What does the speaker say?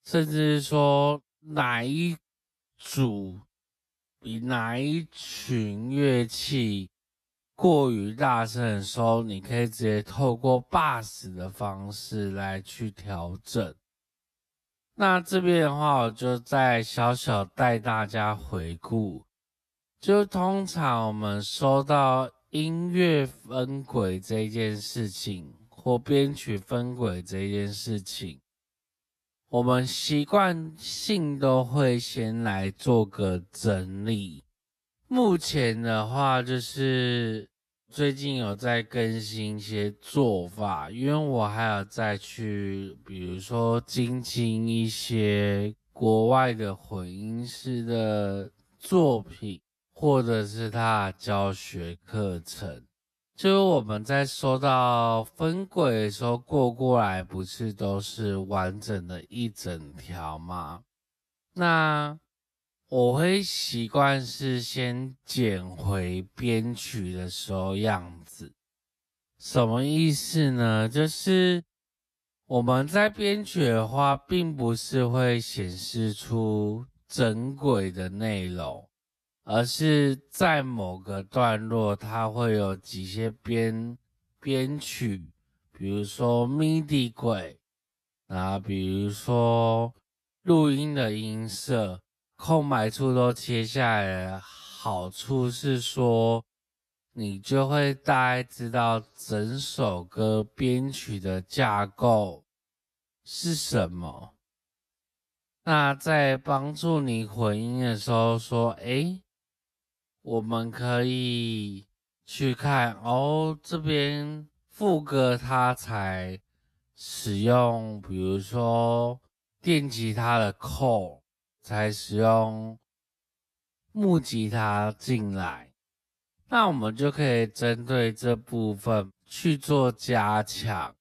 甚至是说哪一组、哪一群乐器过于大声的时候，你可以直接透过 bus 的方式来去调整。那这边的话，我就再小小带大家回顾。就通常我们收到音乐分轨这件事情，或编曲分轨这件事情，我们习惯性都会先来做个整理。目前的话，就是最近有在更新一些做法，因为我还有在去，比如说精进一些国外的混音师的作品，或者是他的教学课程。就是我们在收到分轨的时候过过来，不是都是完整的一整条吗？那我会习惯是先剪回编曲的时候样子，什么意思呢？就是我们在编曲的话，并不是会显示出整轨的内容，而是在某个段落，它会有几些编编曲，比如说 MIDI 鬼，然后比如说录音的音色，空白处都切下来。好处是说，你就会大概知道整首歌编曲的架构是什么。那在帮助你混音的时候，说，哎，我们可以。去看，哦，这边副歌它才使用，比如说电吉他的 c 才使用木吉他进来，那我们就可以针对这部分去做加强